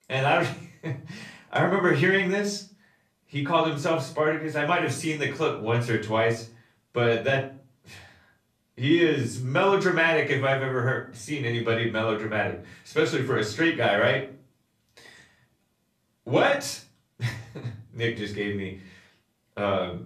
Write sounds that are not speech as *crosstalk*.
And I, re- *laughs* I remember hearing this. He called himself Spartacus. I might have seen the clip once or twice, but that he is melodramatic if I've ever heard, seen anybody melodramatic, especially for a straight guy, right? What? *laughs* Nick just gave me uh,